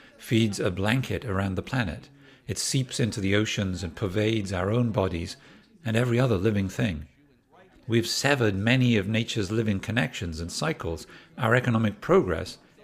feeds a blanket around the planet. It seeps into the oceans and pervades our own bodies and every other living thing. We have severed many of nature's living connections and cycles. Our economic progress